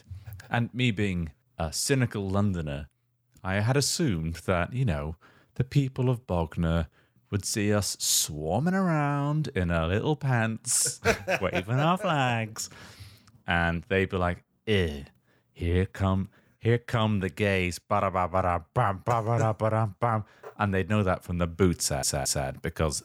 And me being a cynical Londoner, I had assumed that, you know, the people of Bognor would see us swarming around in our little pants, waving our flags, and they'd be like, eh, here come. Here come the gays. ba-da-ba-ba-da-bam, And they'd know that from the boots ad because